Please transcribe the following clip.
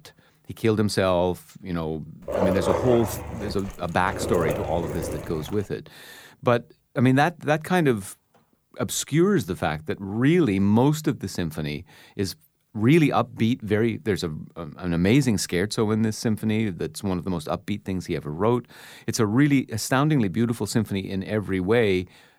he killed himself. You know, I mean, there's a whole f- there's a, a backstory to all of this that goes with it. But I mean, that that kind of obscures the fact that really most of the symphony is really upbeat very there's a, an amazing scherzo in this symphony that's one of the most upbeat things he ever wrote it's a really astoundingly beautiful symphony in every way